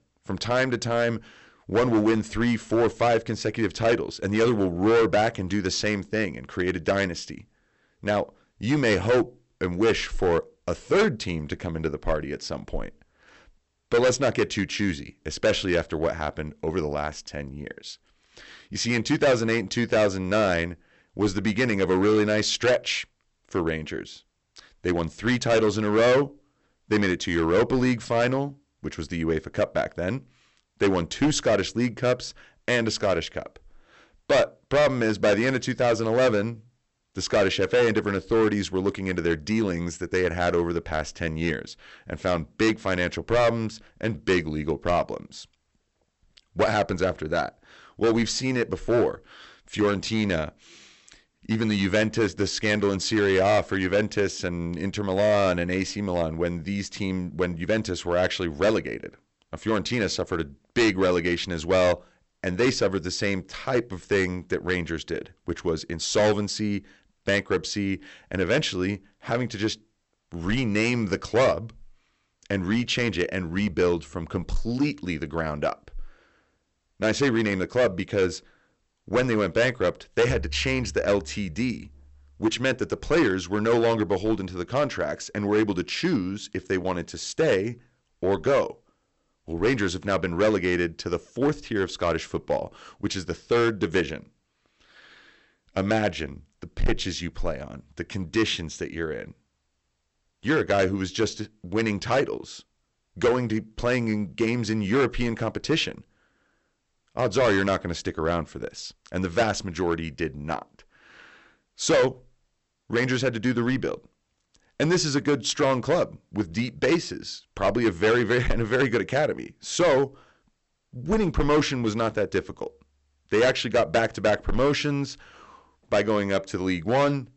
From time to time, one will win three, four, five consecutive titles, and the other will roar back and do the same thing and create a dynasty. Now, you may hope and wish for a third team to come into the party at some point, but let's not get too choosy, especially after what happened over the last 10 years. You see, in 2008 and 2009 was the beginning of a really nice stretch for Rangers. They won three titles in a row, they made it to Europa League final, which was the UEFA Cup back then they won two Scottish league cups and a Scottish cup. But problem is by the end of 2011, the Scottish FA and different authorities were looking into their dealings that they had had over the past 10 years and found big financial problems and big legal problems. What happens after that? Well, we've seen it before. Fiorentina, even the Juventus the scandal in Serie A for Juventus and Inter Milan and AC Milan when these team when Juventus were actually relegated. Now, Fiorentina suffered a big relegation as well and they suffered the same type of thing that Rangers did which was insolvency, bankruptcy and eventually having to just rename the club and rechange it and rebuild from completely the ground up. Now I say rename the club because when they went bankrupt, they had to change the LTD which meant that the players were no longer beholden to the contracts and were able to choose if they wanted to stay or go. Well, Rangers have now been relegated to the fourth tier of Scottish football, which is the third division. Imagine the pitches you play on, the conditions that you're in. You're a guy who was just winning titles, going to playing in games in European competition. Odds are you're not going to stick around for this. And the vast majority did not. So Rangers had to do the rebuild. And this is a good, strong club with deep bases, probably a very, very, and a very good academy. So winning promotion was not that difficult. They actually got back to back promotions by going up to League One